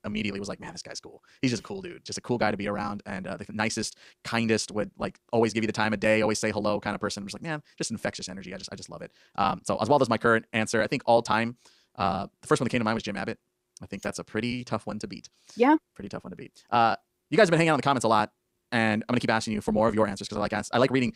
immediately was like, Man, this guy's cool. He's just a cool dude. Just a cool guy to be around and uh, the nicest, kindest would like always give you the time of day, always say hello kind of person. I'm just like, man, just infectious energy. I just I just love it. Um, so as well as my current answer, I think all time uh, the first one that came to mind was Jim Abbott. I think that's a pretty tough one to beat. Yeah, pretty tough one to beat. Uh, you guys have been hanging out in the comments a lot. And I'm going to keep asking you for more of your answers, because I like ans- I like reading